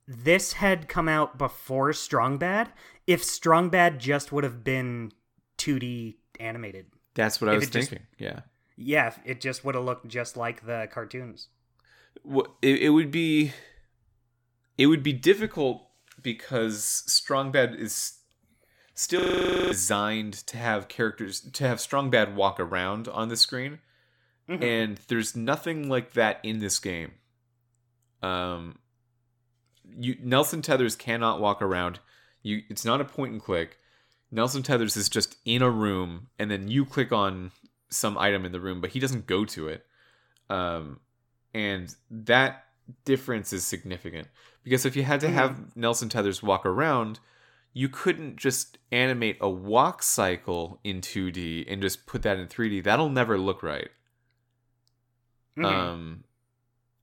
this had come out before Strong Bad, if Strong Bad just would have been. 2D animated. That's what if I was thinking. Just, yeah, yeah. It just would have looked just like the cartoons. Well, it it would be it would be difficult because Strong Bad is still designed to have characters to have Strong Bad walk around on the screen, mm-hmm. and there's nothing like that in this game. Um, you Nelson Tethers cannot walk around. You, it's not a point and click. Nelson Tethers is just in a room and then you click on some item in the room but he doesn't go to it. Um, and that difference is significant because if you had to have mm-hmm. Nelson Tethers walk around, you couldn't just animate a walk cycle in 2D and just put that in 3D. That'll never look right. Mm-hmm. Um